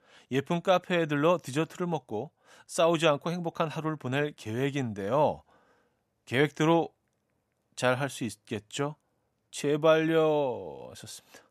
예쁜 카페에 들러 디저트를 먹고 싸우지 않고 행복한 하루를 보낼 계획인데요. 계획대로 잘할수 있겠죠?